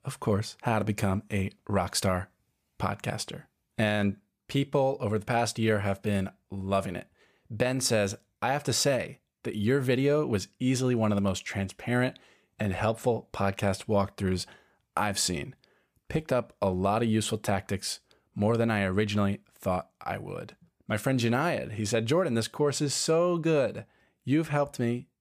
of course how to become a rockstar podcaster and people over the past year have been loving it ben says i have to say that your video was easily one of the most transparent and helpful podcast walkthroughs i've seen picked up a lot of useful tactics more than i originally thought i would my friend jenai he said jordan this course is so good you've helped me